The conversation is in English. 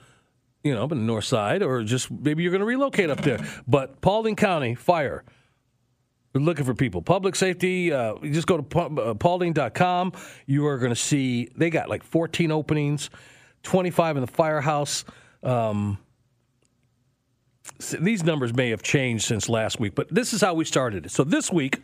you know, up in the north side, or just maybe you're going to relocate up there. But Paulding County Fire, We're looking for people. Public Safety. Uh, just go to pu- uh, paulding.com. You are going to see they got like 14 openings, 25 in the firehouse. Um, these numbers may have changed since last week, but this is how we started it. So this week,